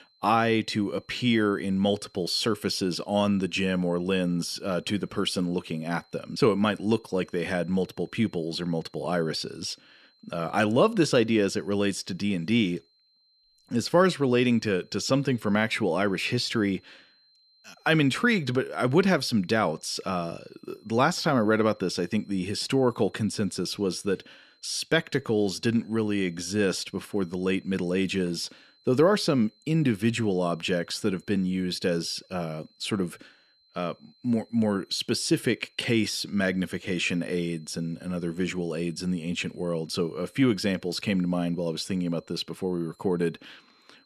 eye to appear in multiple surfaces on the gem or lens uh, to the person looking at them, so it might look like they had multiple pupils or multiple irises. Uh, I love this idea as it relates to D and D. As far as relating to to something from actual Irish history. I'm intrigued, but I would have some doubts. Uh, the last time I read about this, I think the historical consensus was that spectacles didn't really exist before the late Middle Ages, though there are some individual objects that have been used as uh, sort of uh, more, more specific case magnification aids and, and other visual aids in the ancient world. So a few examples came to mind while I was thinking about this before we recorded